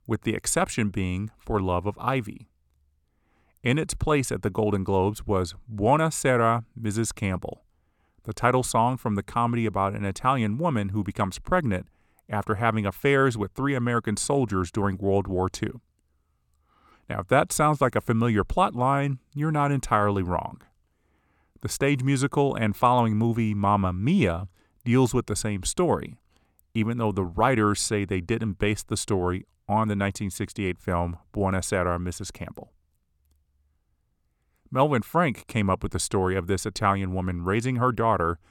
with the exception being For Love of Ivy. In its place at the Golden Globes was Buona Sera, Mrs. Campbell, the title song from the comedy about an Italian woman who becomes pregnant after having affairs with three American soldiers during World War II. Now, if that sounds like a familiar plot line, you're not entirely wrong. The stage musical and following movie, Mamma Mia, deals with the same story, even though the writers say they didn't base the story on the 1968 film Buona Sera, Mrs. Campbell. Melvin Frank came up with the story of this Italian woman raising her daughter